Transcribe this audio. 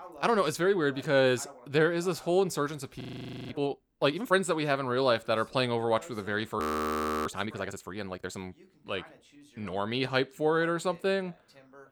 I don't know. It's very weird because there is this whole insurgence of people, like, even friends that we have in real life that are playing Overwatch for the very first time because I guess it's free and, like, there's some, like, normie hype for it or something.